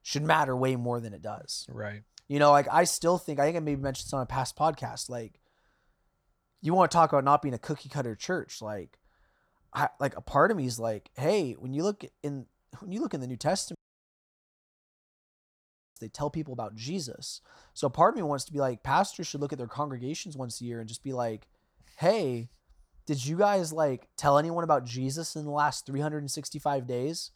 should matter way more than it does. Right. You know, like I still think I think I maybe mentioned this on a past podcast, like, you want to talk about not being a cookie cutter church. Like I, like a part of me is like, hey, when you look in when you look in the New Testament, Jesus? They tell people about Jesus. So a part of me wants to be like pastors should look at their congregations once a year and just be like, hey, did you guys like tell anyone about Jesus in the last 365 days?